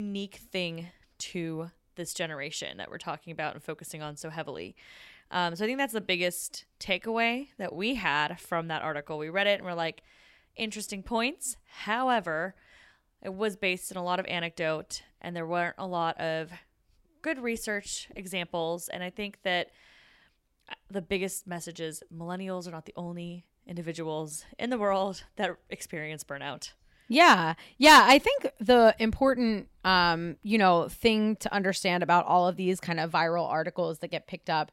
thing to this generation that we're talking about and focusing on so heavily. Um, so I think that's the biggest takeaway that we had from that article. We read it and we're like, interesting points. However, it was based on a lot of anecdote and there weren't a lot of good research examples. And I think that the biggest message is millennials are not the only. Individuals in the world that experience burnout. Yeah, yeah. I think the important, um, you know, thing to understand about all of these kind of viral articles that get picked up